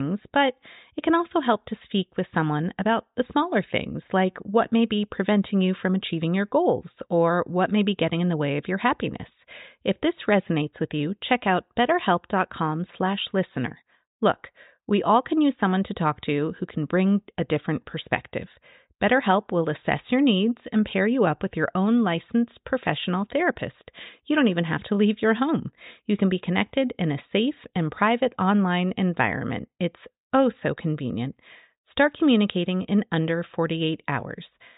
but it can also help to speak with someone about the smaller things, like what may be preventing you from achieving your goals or what may be getting in the way of your happiness. If this resonates with you, check out betterhelp.com/listener. Look, we all can use someone to talk to who can bring a different perspective. BetterHelp will assess your needs and pair you up with your own licensed professional therapist. You don't even have to leave your home. You can be connected in a safe and private online environment. It's oh so convenient. Start communicating in under 48 hours.